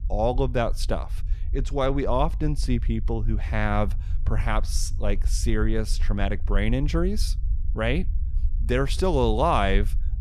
all of that stuff it's why we often see people who have perhaps like serious traumatic brain injuries right they're still alive